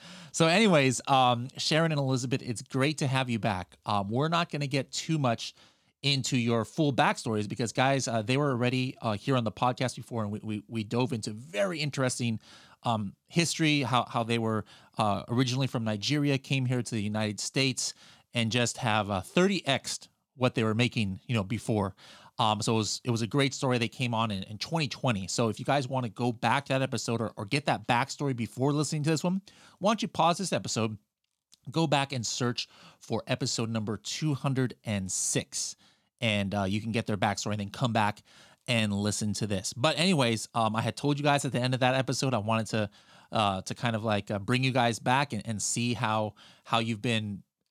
So, anyways, um, Sharon and Elizabeth, it's great to have you back. Um, we're not going to get too much. Into your full backstories because guys, uh, they were already uh, here on the podcast before, and we, we, we dove into very interesting um, history how how they were uh, originally from Nigeria, came here to the United States, and just have uh, 30x what they were making you know before. Um, so it was it was a great story. They came on in, in 2020. So if you guys want to go back to that episode or or get that backstory before listening to this one, why don't you pause this episode? Go back and search for episode number two hundred and six, uh, and you can get their backstory. And then come back and listen to this. But anyways, um, I had told you guys at the end of that episode I wanted to uh, to kind of like uh, bring you guys back and, and see how how you've been